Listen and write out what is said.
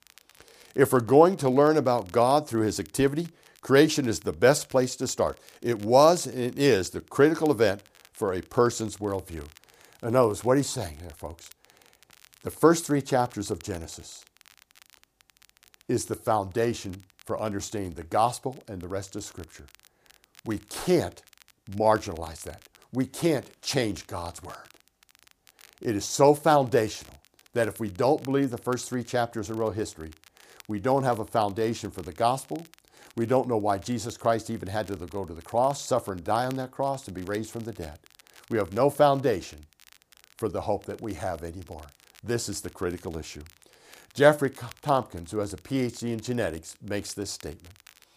if we're going to learn about god through his activity creation is the best place to start it was and it is the critical event for a person's worldview and notice what he's saying there folks the first three chapters of genesis is the foundation for understanding the gospel and the rest of scripture, we can't marginalize that. We can't change God's word. It is so foundational that if we don't believe the first three chapters of real history, we don't have a foundation for the gospel. We don't know why Jesus Christ even had to go to the cross, suffer and die on that cross, and be raised from the dead. We have no foundation for the hope that we have anymore. This is the critical issue. Jeffrey Tompkins, who has a PhD in genetics, makes this statement.